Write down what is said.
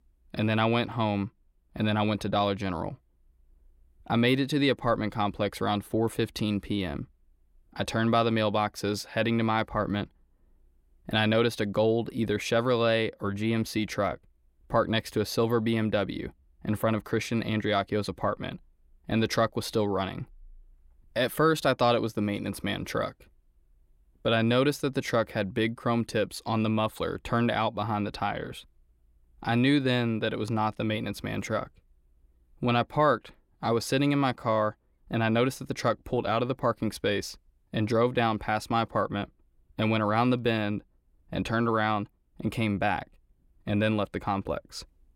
and then I went home and then I went to Dollar General. I made it to the apartment complex around four fifteen PM. I turned by the mailboxes, heading to my apartment, and I noticed a gold either Chevrolet or GMC truck parked next to a silver BMW in front of Christian Andreacchio's apartment, and the truck was still running. At first I thought it was the maintenance man truck, but I noticed that the truck had big chrome tips on the muffler turned out behind the tires. I knew then that it was not the maintenance man truck. When I parked, I was sitting in my car and I noticed that the truck pulled out of the parking space and drove down past my apartment and went around the bend and turned around and came back and then left the complex.